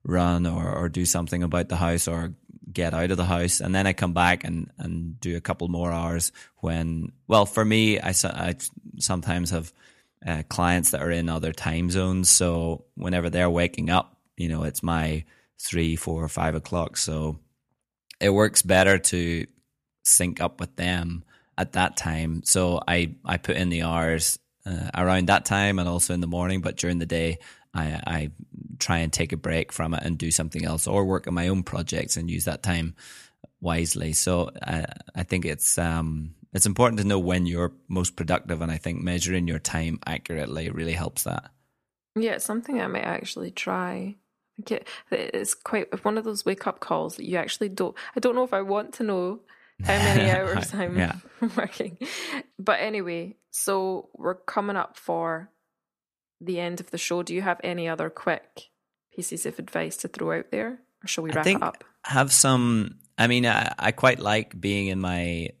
run or, or do something about the house or get out of the house and then i come back and, and do a couple more hours when well for me i, I sometimes have uh, clients that are in other time zones so whenever they're waking up you know it's my 3 4 or 5 o'clock so it works better to sync up with them at that time so i, I put in the hours uh, around that time and also in the morning but during the day i i try and take a break from it and do something else or work on my own projects and use that time wisely so i uh, i think it's um it's important to know when you're most productive and i think measuring your time accurately really helps that yeah it's something i might actually try it's quite one of those wake-up calls that you actually don't i don't know if i want to know how many hours i'm yeah. working but anyway so we're coming up for the end of the show do you have any other quick pieces of advice to throw out there or shall we wrap up have some i mean I, I quite like being in my